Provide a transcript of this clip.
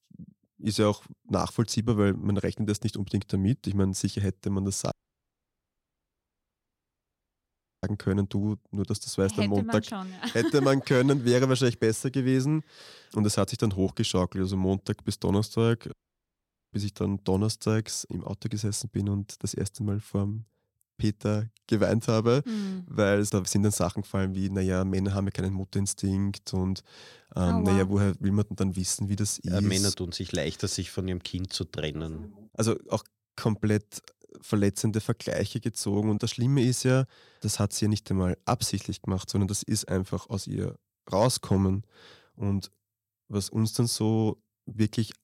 ist ja auch nachvollziehbar, weil man rechnet das nicht unbedingt damit. Ich meine, sicher hätte man das sagen können, du, nur dass du es weißt, hätte am Montag man schon, ja. hätte man können, wäre wahrscheinlich besser gewesen. Und es hat sich dann hochgeschaukelt, also Montag bis Donnerstag, bis ich dann donnerstags im Auto gesessen bin und das erste Mal vorm Peter geweint habe. Mhm. Weil es so, sind dann Sachen gefallen wie, naja, Männer haben ja keinen Mutterinstinkt und ähm, naja, woher will man dann wissen, wie das ist? Ja, Männer tun sich leichter, sich von ihrem Kind zu trennen. Also auch komplett verletzende Vergleiche gezogen und das Schlimme ist ja, das hat sie ja nicht einmal absichtlich gemacht, sondern das ist einfach aus ihr rauskommen und was uns dann so wirklich